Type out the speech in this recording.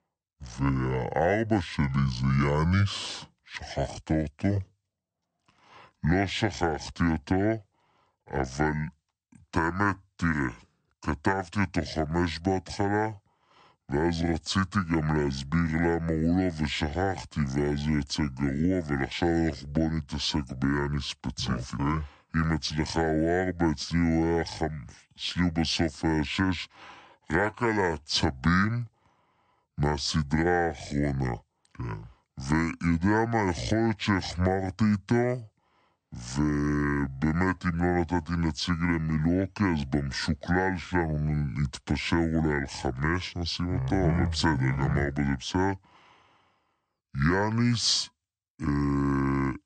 והארבע שלי זה יאניס, שכחת אותו? לא שכחתי אותו, אבל את האמת, תראה, כתבתי אותו חמש בהתחלה, ואז רציתי גם להסביר למה הוא לא, ושכחתי ואז זה יוצא גרוע, אבל אנחנו בוא נתעסק ביאניס ספציפית. Okay. אם אצלך הוא ארבע, אצלי הוא היה חמש, אצלי הוא בסוף היה שש, רק על העצבים מהסדרה האחרונה. כן. Okay. ויודע מה היכול להיות שהחמרתי איתו, ובאמת אם לא נתתי נציג להם אילו אז במשוקלל שלנו נתפשר אולי על חמש נשים אותו, mm-hmm, אבל בסדר mm-hmm. גם ארבע זה בסדר. יאניס